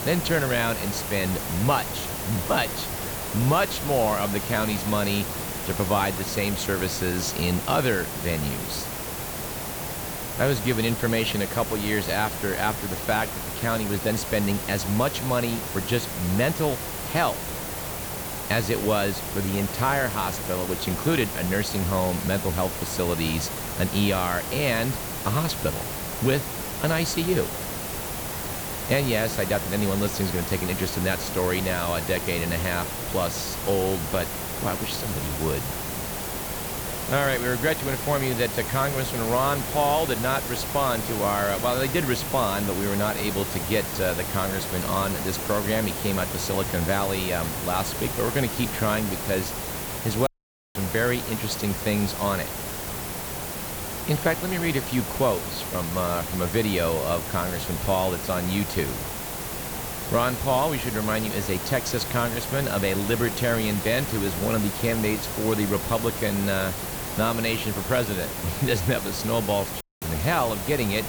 then turn around and spend much, much, much more of the county's money to provide the same services in other venues i was given information a couple years after, after the fact that the county was then spending as much money for just mental health as it was for the entire hospital which included a nursing home mental health facilities an er and a hospital with an icu and yes i doubt that anyone listening is going to take an interest in that story now a decade and a half plus old but boy, i wish somebody would all right, we regret to inform you that uh, Congressman Ron Paul did not respond to our. Uh, well, they did respond, but we were not able to get uh, the Congressman on this program. He came out to Silicon Valley um, last week, but we're going to keep trying because his website some very interesting things on it. In fact, let me read a few quotes from, uh, from a video of Congressman Paul that's on YouTube. Ron Paul, we should remind you, is a Texas congressman of a libertarian bent who is one of the candidates for the Republican uh, nomination for president. He doesn't have a snowball's chance in hell of getting it,